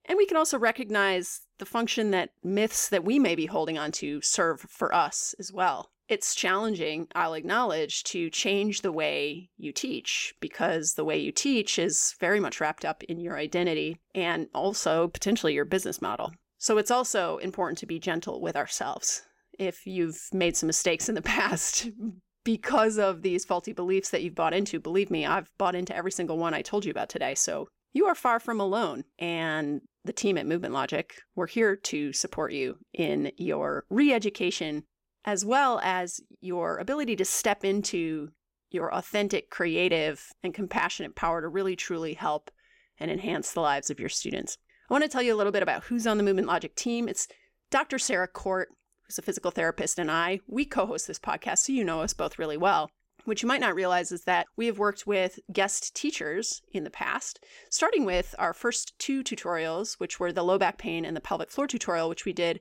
and we can also recognize the function that myths that we may be holding on to serve for us as well it's challenging, I'll acknowledge, to change the way you teach because the way you teach is very much wrapped up in your identity and also potentially your business model. So it's also important to be gentle with ourselves. If you've made some mistakes in the past because of these faulty beliefs that you've bought into, believe me, I've bought into every single one I told you about today. So you are far from alone. And the team at Movement Logic, we're here to support you in your re education. As well as your ability to step into your authentic, creative, and compassionate power to really, truly help and enhance the lives of your students. I wanna tell you a little bit about who's on the Movement Logic team. It's Dr. Sarah Court, who's a physical therapist, and I. We co host this podcast, so you know us both really well. What you might not realize is that we have worked with guest teachers in the past, starting with our first two tutorials, which were the low back pain and the pelvic floor tutorial, which we did